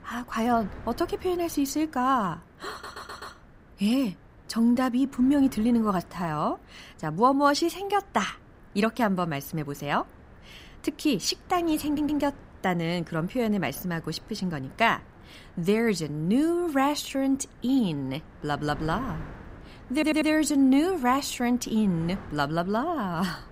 아, 과연 어떻게 표현할 수 있을까? 예, 네, 정답이 분명히 들리는 것 같아요. 자, 무엇 무엇이 생겼다. 이렇게 한번 말씀해 보세요. 특히 식당이 생겼다. 따는 그런 표현을 말씀하고 싶으신 거니까 there's a new restaurant in blah blah blah there's a new restaurant in blah blah